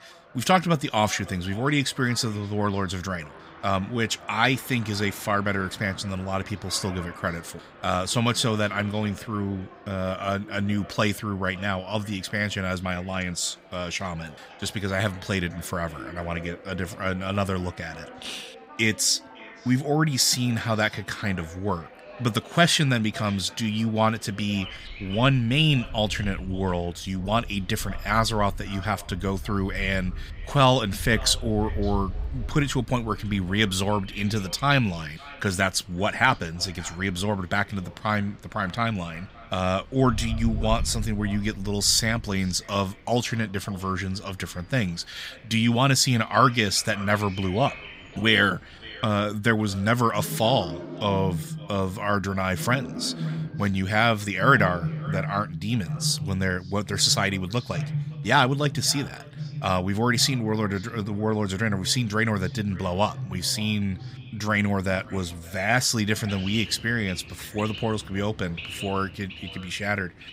We've talked about the offshoot things. We've already experienced the warlords of Draenor. Um, which i think is a far better expansion than a lot of people still give it credit for uh, so much so that i'm going through uh, a, a new playthrough right now of the expansion as my alliance uh, shaman just because i haven't played it in forever and i want to get a different another look at it it's we've already seen how that could kind of work but the question then becomes, do you want it to be one main alternate world? Do you want a different Azeroth that you have to go through and quell and fix or or put it to a point where it can be reabsorbed into the timeline? Because that's what happens. It gets reabsorbed back into the prime the prime timeline. Uh, or do you want something where you get little samplings of alternate different versions of different things? Do you want to see an Argus that never blew up where uh, there was never a fall of of Ardonai friends. When you have the Eridar that aren't demons, when they're, what their society would look like. Yeah, I would like to see that. Uh, we've already seen Warlord or, or the Warlords of Draenor. We've seen Draenor that didn't blow up. We've seen Draenor that was vastly different than we experienced before the portals could be opened. Before it could it could be shattered.